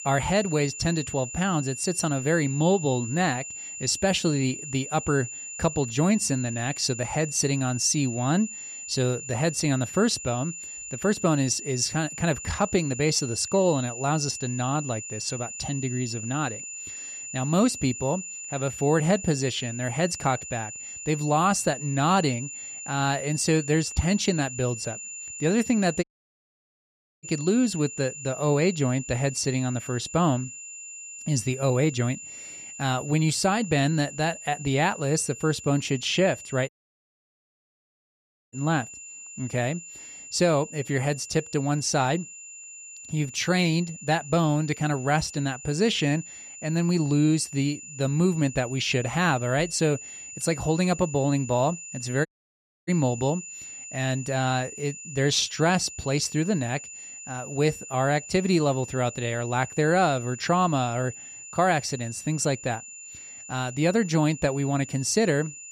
our head weighs 10 to 12 pounds. It sits on a very mobile neck, especially the, the upper couple joints in the neck. So the head sitting on C1, so the head sitting on the first bone. The first bone is is kind of, kind of cupping the base of the skull, and it allows us to nod like this. So about 10 degrees of nodding. Now most people have a forward head position. Their heads cocked back. They've lost that nodding, uh, and so there's tension that builds up the other thing that they could lose with the, the oa joint the head sitting on the first bone is the oa joint uh, when you side bend that, that at the atlas the first bone should shift right and left okay so if your head's tipped to one side you've trained that bone to kind of rest in that position and then we lose the, the movement that we should have all right so it's like holding up a bowling ball it's very mobile and uh, it, there's stress placed through the neck uh, with our activity level throughout the day or lack thereof or trauma or car accidents things like that uh, the other joint that we want to consider